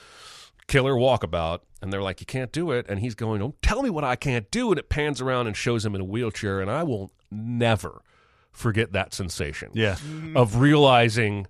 killer walkabout, and they're like, you can't do it. And he's going, Don't tell me what I can't do, and it pans around and shows him in a wheelchair. And I will never forget that sensation yeah. of realizing